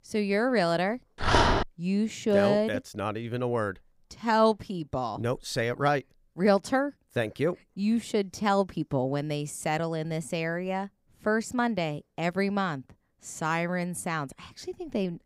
So you're a realtor. You should. No, that's not even a word. Tell people. No, say it right. Realtor. Thank you. You should tell people when they settle in this area, first Monday every month. Siren sounds. I actually think they